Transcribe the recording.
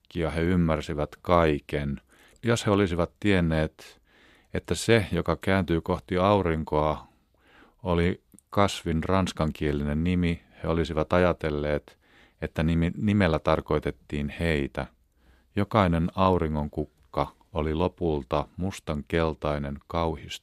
he ymmärsivät kaiken. Jos he olisivat tienneet että se, joka kääntyy kohti aurinkoa, oli kasvin ranskankielinen nimi. He olisivat ajatelleet, että nim- nimellä tarkoitettiin heitä. Jokainen auringon kukka oli lopulta mustan keltainen